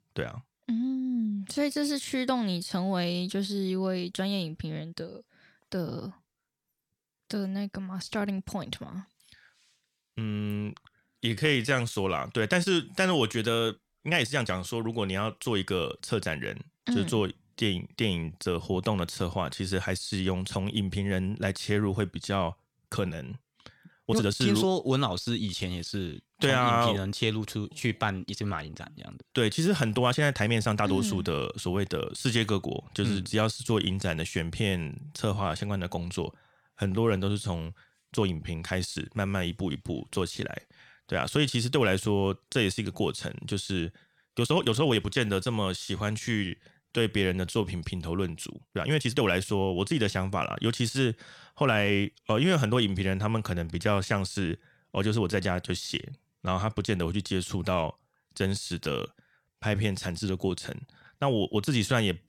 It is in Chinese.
对啊，嗯，所以这是驱动你成为就是一位专业影评人的的。的那个吗？Starting point 吗？嗯，也可以这样说啦。对，但是但是，我觉得应该也是这样讲说，如果你要做一个策展人，嗯、就是做电影电影的活动的策划，其实还是用从影评人来切入会比较可能。我指的是，听说文老师以前也是对啊，影评人切入出去办一些马影展这样的。对，其实很多啊，现在台面上大多数的所谓的世界各国、嗯，就是只要是做影展的选片策划相关的工作。很多人都是从做影评开始，慢慢一步一步做起来，对啊，所以其实对我来说，这也是一个过程。就是有时候，有时候我也不见得这么喜欢去对别人的作品评头论足，对啊，因为其实对我来说，我自己的想法啦，尤其是后来，呃，因为很多影评人，他们可能比较像是，哦、呃，就是我在家就写，然后他不见得我去接触到真实的拍片、产制的过程。那我我自己虽然也